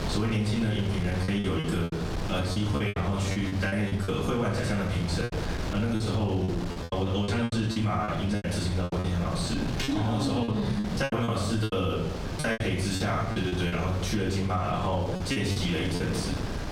所谓年轻的影评人可以有一个呃机会，然后去担任一个会万奖项的评审呃那个时候，呃，我的偶像就是金马影展执行长温天祥老师。就那个时候，在文老师的栽培之下、哦，对对对，然后去了金马，然后见习了一阵子